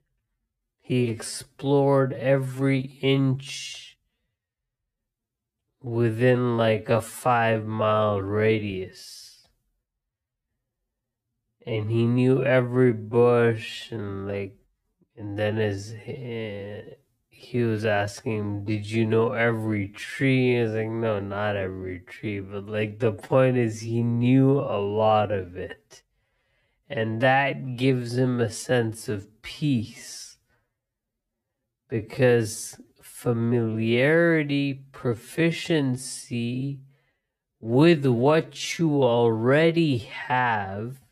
he explored every inch within like a five-mile radius, and he knew every bush and like. And then his he was asking, him, "Did you know every tree?" He was like, "No, not every tree, but like the point is, he knew a lot of it, and that gives him a sense of peace, because familiarity, proficiency with what you already have,